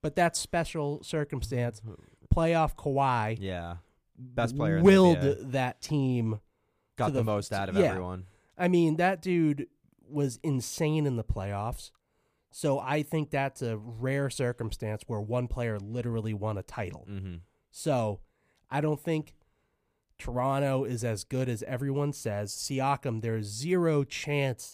but that's special circumstance. Playoff Kawhi. Yeah, best player in the willed NBA. that team. Got the, the most f- out of yeah. everyone. I mean, that dude was insane in the playoffs. So, I think that's a rare circumstance where one player literally won a title mm-hmm. so I don't think Toronto is as good as everyone says Siakam, there's zero chance